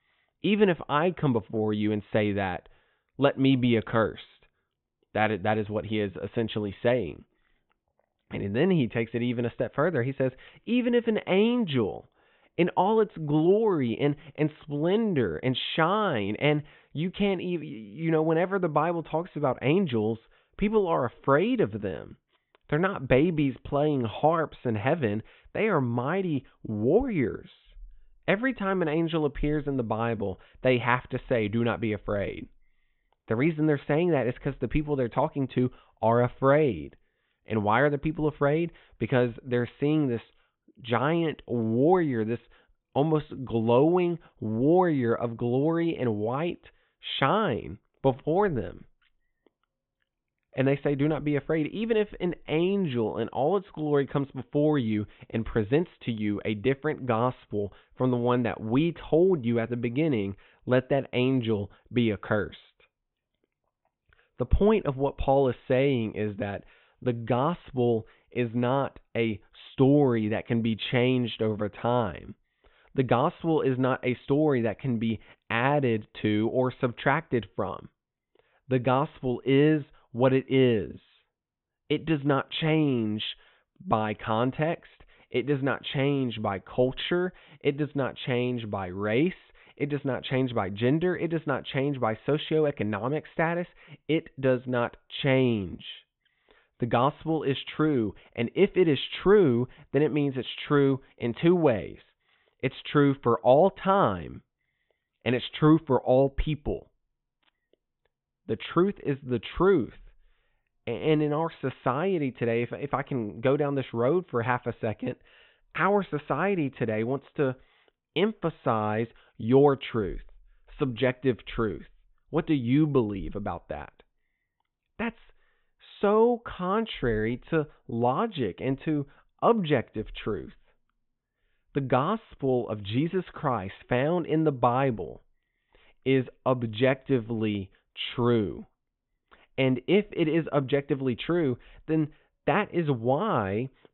Even if I come before you and say that, let me be accursed. That is, that is what he is essentially saying. And then he takes it even a step further. He says, even if an angel in all its glory and and splendor and shine and you can't even you know whenever the bible talks about angels people are afraid of them they're not babies playing harps in heaven they are mighty warriors every time an angel appears in the bible they have to say do not be afraid the reason they're saying that is cuz the people they're talking to are afraid and why are the people afraid because they're seeing this Giant warrior, this almost glowing warrior of glory and white shine before them. And they say, Do not be afraid. Even if an angel in all its glory comes before you and presents to you a different gospel from the one that we told you at the beginning, let that angel be accursed. The point of what Paul is saying is that. The gospel is not a story that can be changed over time. The gospel is not a story that can be added to or subtracted from. The gospel is what it is. It does not change by context. It does not change by culture. It does not change by race. It does not change by gender. It does not change by socioeconomic status. It does not change. The gospel is true. And if it is true, then it means it's true in two ways. It's true for all time, and it's true for all people. The truth is the truth. And in our society today, if, if I can go down this road for half a second, our society today wants to emphasize your truth, subjective truth. What do you believe about that? That's. So contrary to logic and to objective truth. The gospel of Jesus Christ found in the Bible is objectively true. And if it is objectively true, then that is why